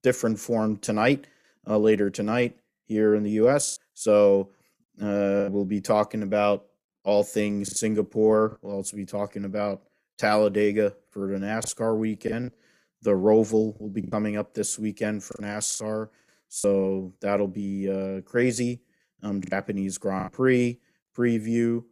different form tonight, uh, later tonight here in the US so uh, we'll be talking about all things singapore we'll also be talking about talladega for the nascar weekend the roval will be coming up this weekend for nascar so that'll be uh, crazy um, japanese grand prix preview